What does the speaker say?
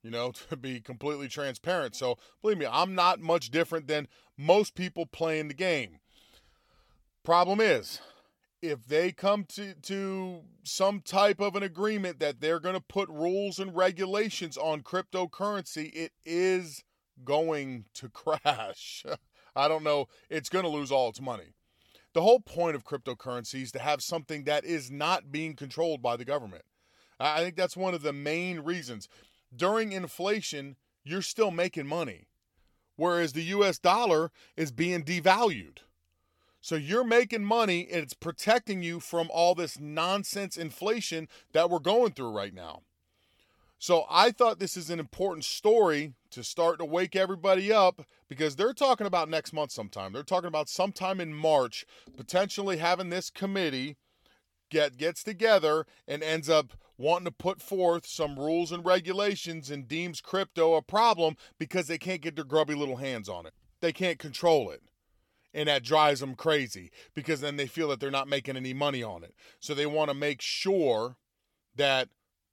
you know, to be completely transparent. So believe me, I'm not much different than most people playing the game. Problem is. If they come to, to some type of an agreement that they're going to put rules and regulations on cryptocurrency, it is going to crash. I don't know. It's going to lose all its money. The whole point of cryptocurrency is to have something that is not being controlled by the government. I think that's one of the main reasons. During inflation, you're still making money, whereas the US dollar is being devalued so you're making money and it's protecting you from all this nonsense inflation that we're going through right now so i thought this is an important story to start to wake everybody up because they're talking about next month sometime they're talking about sometime in march potentially having this committee get gets together and ends up wanting to put forth some rules and regulations and deems crypto a problem because they can't get their grubby little hands on it they can't control it and that drives them crazy because then they feel that they're not making any money on it. So they want to make sure that